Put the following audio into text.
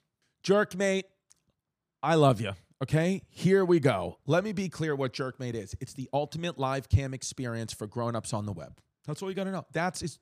jerk mate i love you okay here we go let me be clear what jerkmate is it's the ultimate live cam experience for grown-ups on the web that's all you gotta know that's,